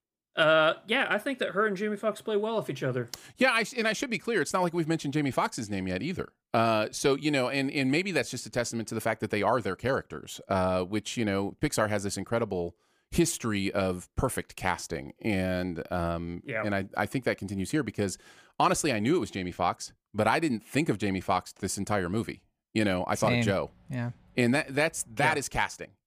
uh, yeah, I think that her and Jamie Foxx play well off each other. Yeah, I, and I should be clear it's not like we've mentioned Jamie Fox's name yet either. Uh, so, you know, and, and maybe that's just a testament to the fact that they are their characters, uh, which, you know, Pixar has this incredible history of perfect casting. And um yeah. and I, I think that continues here because honestly I knew it was Jamie Foxx, but I didn't think of Jamie Foxx this entire movie. You know, I Same. thought of Joe. Yeah. And that, that's that yeah. is casting.